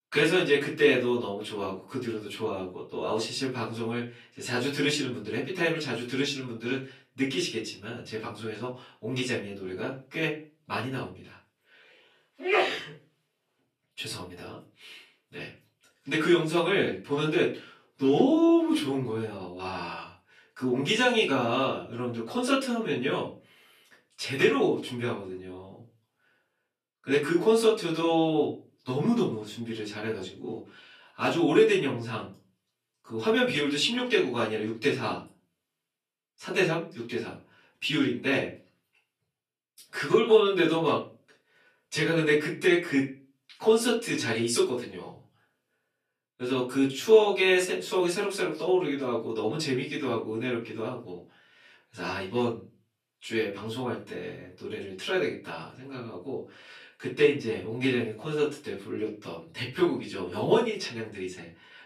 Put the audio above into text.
그래서 이제 그때도 너무 좋아하고 그 뒤로도 좋아하고 또 아웃시즌 방송을 자주 들으시는 분들 해피타임을 자주 들으시는 분들은 느끼시겠지만 제 방송에서 옹기장이의 노래가 꽤 많이 나옵니다. 죄송합니다. 네, 근데 그 영상을 보는데. 너무 좋은 거예요. 와. 그 옹기장이가 여러분들 콘서트 하면요. 제대로 준비하거든요. 근데 그 콘서트도 너무너무 준비를 잘해가지고 아주 오래된 영상. 그 화면 비율도 16대9가 아니라 6대4. 4대3? 6대4 비율인데. 그걸 보는데도 막 제가 근데 그때 그 콘서트 자리에 있었거든요. 그래서 그 추억의 새, 수억이 새록새록 떠오르기도 하고, 너무 재밌기도 하고, 은혜롭기도 하고. 그래서 아, 이번 주에 방송할 때 노래를 틀어야 되겠다 생각하고, 그때 이제 옹기장의 콘서트 때 불렸던 대표곡이죠. 영원히 찬양드리세.